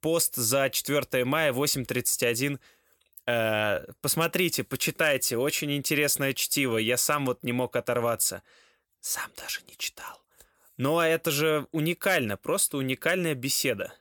пост за 4 мая, 8.31. Посмотрите, почитайте. Очень интересное чтиво. Я сам вот не мог оторваться. Сам даже не читал. Ну, а это же уникально. Просто уникальная беседа.